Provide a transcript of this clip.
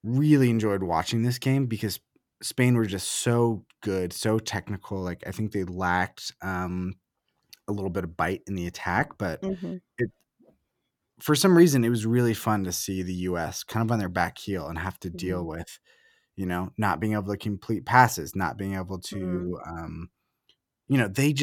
really enjoyed watching this game because spain were just so good so technical like i think they lacked um, a little bit of bite in the attack but mm-hmm. it, for some reason, it was really fun to see the US kind of on their back heel and have to deal mm-hmm. with, you know, not being able to complete passes, not being able to, mm-hmm. um, you know, they